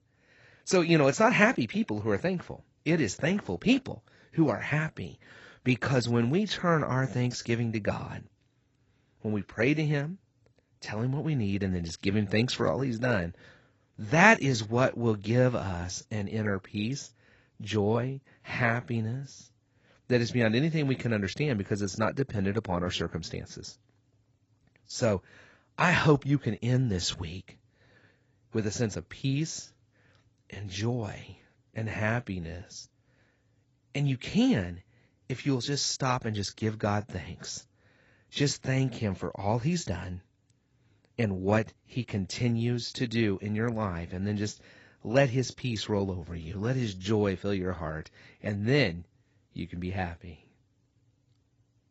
so you know it's not happy people who are thankful it is thankful people who are happy because when we turn our thanksgiving to god when we pray to him tell him what we need and then just give him thanks for all he's done that is what will give us an inner peace, joy, happiness that is beyond anything we can understand because it's not dependent upon our circumstances. So I hope you can end this week with a sense of peace and joy and happiness. And you can if you'll just stop and just give God thanks. Just thank Him for all He's done. And what he continues to do in your life, and then just let his peace roll over you, let his joy fill your heart, and then you can be happy.